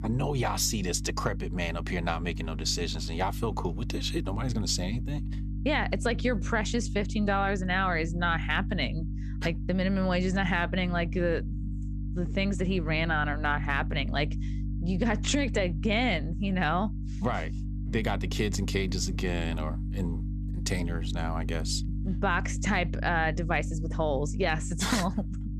I know y'all see this decrepit man up here not making no decisions, and y'all feel cool with this shit. Nobody's gonna say anything. Yeah, it's like your precious fifteen dollars an hour is not happening. Like the minimum wage is not happening. Like the the things that he ran on are not happening. Like you got tricked again, you know? Right. They got the kids in cages again, or in containers now. I guess box type uh devices with holes. Yes, it's all.